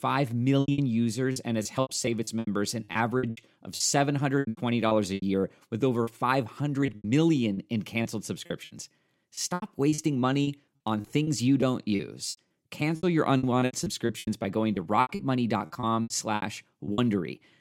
million users and has helped save its members an average of seven hundred and twenty dollars a year, with over five hundred million in canceled subscriptions. Stop wasting money on things you don't use. Cancel your unwanted subscriptions by going to RocketMoney.com/slash/Wondery.